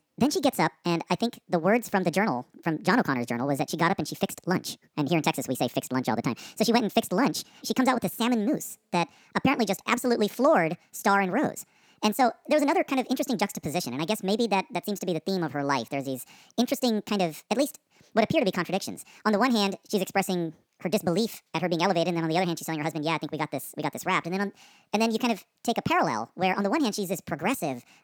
then she gets up and i think the words from the journal from john o'connor's journal was that she got up and she fixed lunch and here in texas we say fixed lunch all the time so she went and fixed lunch she comes out with a salmon mousse that apparently just absolutely floored star and rose and so there was another kind of interesting juxtaposition and i guess maybe that that seems to be the theme of her life there's these interesting kind of at least what appear to be contradictions. On the one hand, she's expressing her disbelief at her being elevated. And then on the other hand, she's telling her husband, yeah, I think we got this, we got this wrapped. And then on and then you kind of take a parallel where on the one hand, she's this progressive,